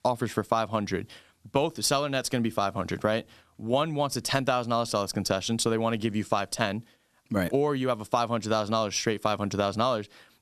offers for five hundred, both the seller net's going to be five hundred, right? One wants a ten thousand dollars seller's concession, so they want to give you five ten, right? Or you have a five hundred thousand dollars straight five hundred thousand dollars